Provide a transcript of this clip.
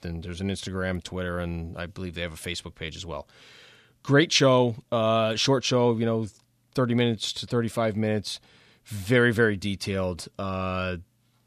and there's an Instagram, Twitter, and I believe they have a Facebook page as well. Great show, uh, short show. You know, 30 minutes to 35 minutes. Very very detailed. Uh,